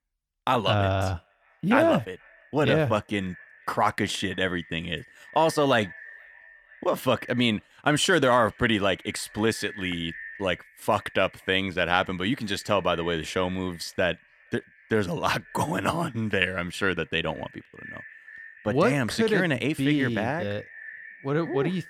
I love uh, it. Yeah. I love it. What yeah. a fucking crock of shit! Everything is also like, what fuck? I mean, I'm sure there are pretty like explicitly like fucked up things that happen, but you can just tell by the way the show moves that. There's a lot going on there. I'm sure that they don't want people to know. But what damn, in an eight-figure bag. That, what? Ooh. What do you